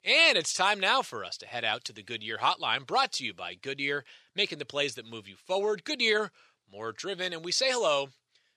And it's time now for us to head out to the Goodyear hotline, brought to you by Goodyear, making the plays that move you forward. Goodyear, more driven, and we say hello